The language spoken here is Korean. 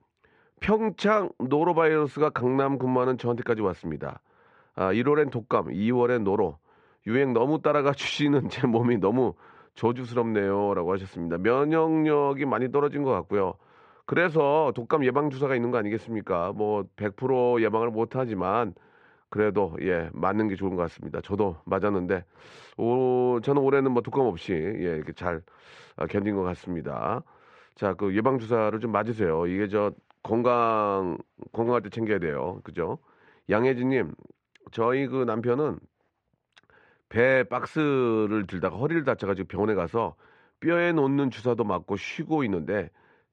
평창 노로바이러스가 강남 근무하는 저한테까지 왔습니다. 아, 1월엔 독감, 2월엔 노로, 유행 너무 따라가 주시는 제 몸이 너무 조주스럽네요라고 하셨습니다. 면역력이 많이 떨어진 것 같고요. 그래서 독감 예방주사가 있는 거 아니겠습니까? 뭐100% 예방을 못 하지만 그래도 예 맞는 게 좋은 것 같습니다. 저도 맞았는데 오 저는 올해는 뭐 독감 없이 예잘 견딘 것 같습니다. 자그 예방주사를 좀 맞으세요. 이게 저 건강 건강할 때 챙겨야 돼요. 그죠? 양혜진 님 저희 그 남편은 배 박스를 들다가 허리를 다쳐가지고 병원에 가서 뼈에 놓는 주사도 맞고 쉬고 있는데